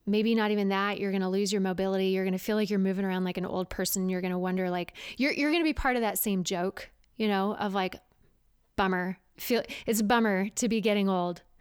maybe not even that, you're gonna lose your mobility. you're gonna feel like you're moving around like an old person. you're gonna wonder like you're, you're gonna be part of that same joke, you know of like bummer, feel it's a bummer to be getting old.